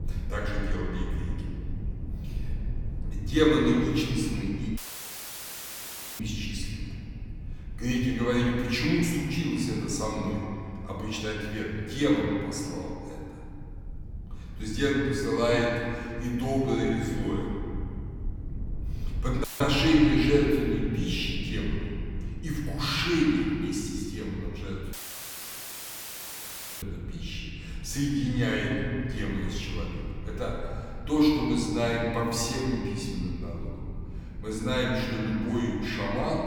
Так же делали и греки. Демоны личностны и бесчисленны. Греки говорили, почему случилось это со мной? Обычный ответ – демон послал это. То есть демон посылает и доброе, и злое. Подношение жертвенной пищи демону и вкушение вместе с демоном жертвенной пищи соединяет демона с человеком. Это то, что мы знаем по всем неписьменным народам. Мы знаем, что любой шаман